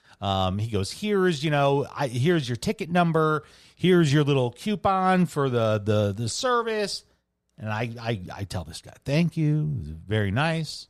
Um he goes, "Here's, you know, I here's your ticket number, here's your little coupon for the the the service." And I I I tell this guy, "Thank you, very nice."